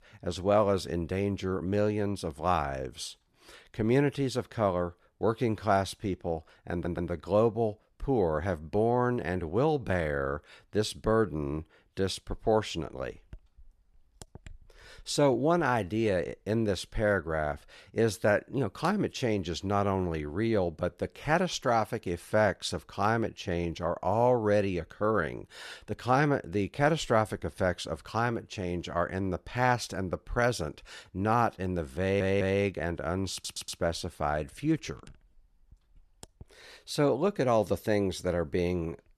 as well as endanger millions of lives. Communities of color, working class people and the global poor have borne and will bear this burden disproportionately. so one idea in this paragraph is that you know, climate change is not only real but the catastrophic effects of climate change are already occurring. The, climate, the catastrophic effects of climate change are in the past and the present not in the vague and unspecified future. So, look at all the things that are being